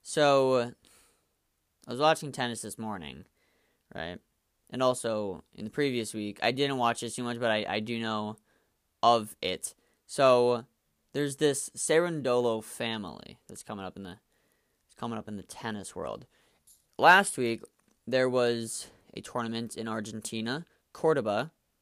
So, I was watching tennis this morning, right? And also in the previous week, I didn't watch it too much, but I, I do know of it. So there's this Serendolo family that's coming up in the, coming up in the tennis world. Last week. There was a tournament in Argentina, Cordoba,